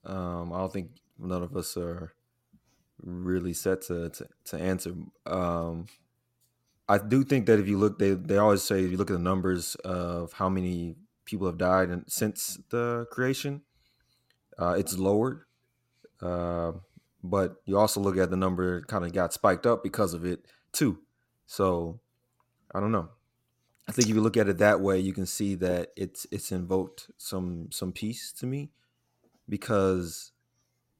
um i don't think none of us are really set to, to to answer um i do think that if you look they they always say if you look at the numbers of how many people have died and since the creation uh it's lowered uh, but you also look at the number kind of got spiked up because of it too. So I don't know. I think if you look at it that way, you can see that it's it's invoked some some peace to me because